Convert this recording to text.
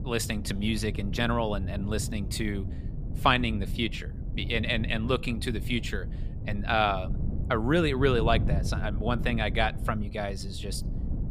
listening to music in general, and, and listening to, finding the future and and, and looking to the future. And um, I really really like that. So I, one thing I got from you guys is just